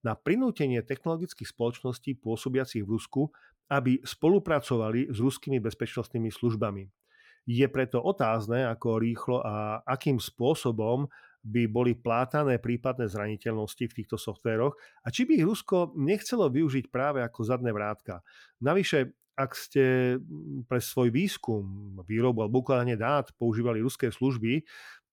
na prinútenie technologických spoločností pôsobiacich v Rusku, aby spolupracovali s ruskými bezpečnostnými službami. Je preto otázne, ako rýchlo a akým spôsobom by boli plátané prípadné zraniteľnosti v týchto softvéroch a či by ich Rusko nechcelo využiť práve ako zadné vrátka. Navyše, ak ste pre svoj výskum, výrobu alebo ukladanie dát používali ruské služby,